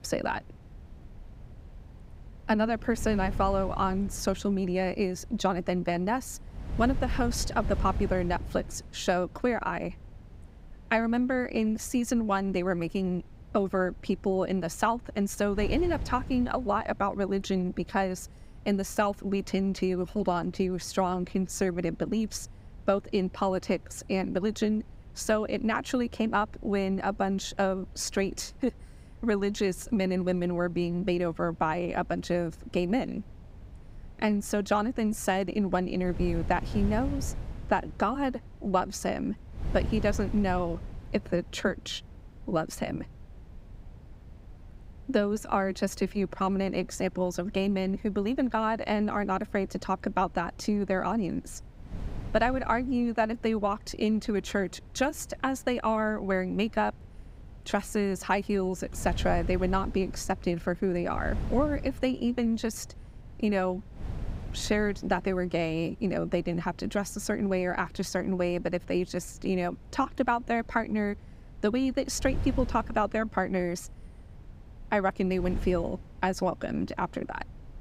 say that. Another person I follow on social media is Jonathan Van Ness, one of the hosts of the popular Netflix show Queer Eye. I remember in season one, they were making over people in the South. And so they ended up talking a lot about religion because in the South, we tend to hold on to strong conservative beliefs, both in politics and religion. So it naturally came up when a bunch of straight. religious men and women were being made over by a bunch of gay men and so jonathan said in one interview that he knows that god loves him but he doesn't know if the church loves him those are just a few prominent examples of gay men who believe in god and are not afraid to talk about that to their audience but i would argue that if they walked into a church just as they are wearing makeup dresses high heels, etc, they would not be accepted for who they are. Or if they even just, you know, shared that they were gay, you know, they didn't have to dress a certain way or act a certain way, but if they just you know, talked about their partner, the way that straight people talk about their partners, I reckon they wouldn't feel as welcomed after that.